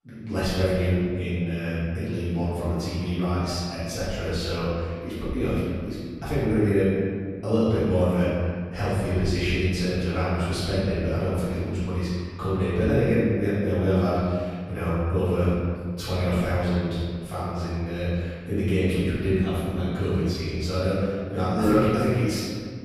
Less revenue in uh, in League One from the TV rights, etc. So it's you know it's, it's I think we're going to be in a a little bit more of a healthier position in terms of how much we're spending, but I don't think as much money's coming in. But then again, we you know we have had you know over twenty odd thousand fans in uh, in the games which we didn't have in that COVID season. So I don't you know I, yeah. I think I think it's